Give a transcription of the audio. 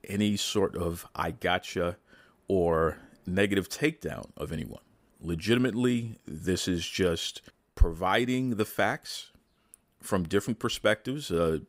any sort of I gotcha or negative takedown of anyone. Legitimately, this is just providing the facts from different perspectives, uh,